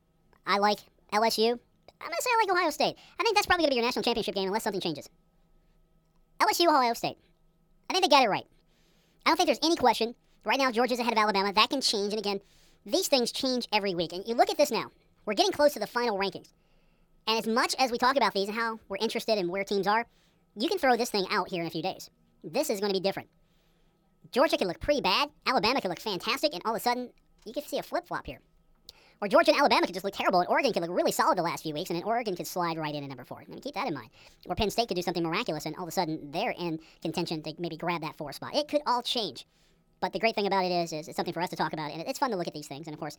I like. LSU. I'm going to say I like Ohio State. I think that's probably going to be your national championship game unless something changes. LSU, Ohio State. I think they got it right. I don't think there's any question. Right now, if Georgia's ahead of Alabama. That can change. And again, these things change every week. And you look at this now. We're getting close to the final rankings. And as much as we talk about these and how we're interested in where teams are, you can throw this thing out here in a few days. This is going to be different. Georgia can look pretty bad. Alabama could look fantastic. And all of a sudden, you could see a flip flop here. Or Georgia and Alabama could just look terrible. And Oregon could look really solid the last few weeks. And then Oregon could slide right in at number four. I mean, keep that in mind. Or Penn State could do something miraculous. And all of a sudden, they're in contention to maybe grab that four spot. It could all change. But the great thing about it is, is it's something for us to talk about, and it's fun to look at these things. And of course,